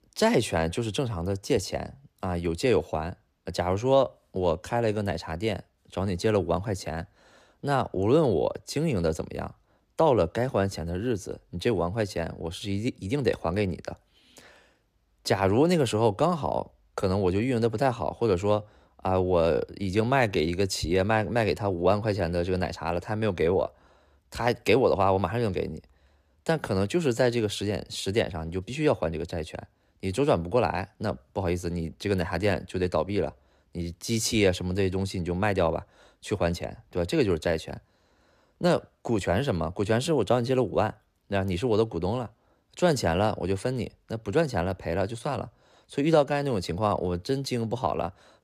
债权就是正常的借钱啊，有借有还。假如说我开了一个奶茶店，找你借了五万块钱，那无论我经营的怎么样。到了该还钱的日子，你这五万块钱我是一定一定得还给你的。假如那个时候刚好可能我就运营的不太好，或者说啊、呃、我已经卖给一个企业卖卖给他五万块钱的这个奶茶了，他还没有给我，他给我的话我马上就能给你，但可能就是在这个十点十点上你就必须要还这个债权，你周转不过来，那不好意思，你这个奶茶店就得倒闭了，你机器啊什么这些东西你就卖掉吧，去还钱，对吧？这个就是债权。那股权是什么？股权是我找你借了五万，那你是我的股东了，赚钱了我就分你，那不赚钱了赔了就算了。所以遇到刚才那种情况，我真经营不好